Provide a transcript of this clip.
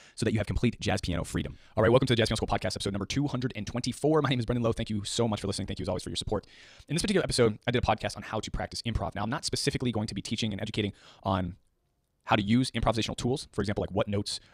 so that you have complete jazz piano freedom. All right, welcome to the Jazz Piano School podcast, episode number two hundred and twenty-four. My name is Brendan Lowe. Thank you so much for listening. Thank you as always for your support. In this particular episode, I did a podcast on how to practice improv. Now, I'm not specifically going to be teaching and educating on how to use improvisational tools. For example, like what notes